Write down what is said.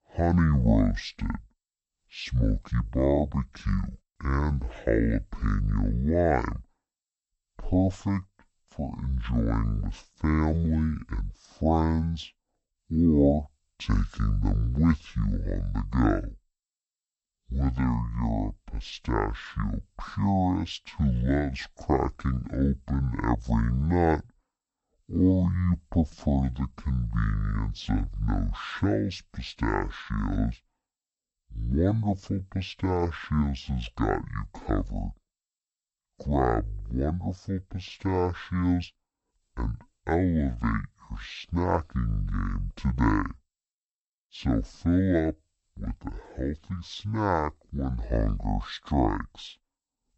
honey roasted, smoky barbecue, and jalapeno lime, perfect for enjoying with family and friends or taking them with you on the go. Whether you're a pistachio purist who loves cracking open every nut or you prefer the convenience of no shells pistachios, Wonderful Pistachios has got you covered. Grab Wonderful Pistachios and elevate your snacking game today. So fill up with a healthy snack when hunger strikes.